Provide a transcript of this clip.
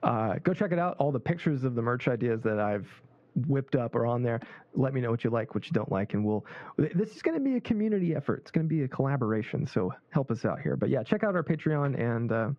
uh go check it out, all the pictures of the merch ideas that I've whipped up are on there. Let me know what you like, what you don't like and we'll this is going to be a community effort. It's going to be a collaboration, so help us out here. But yeah, check out our Patreon and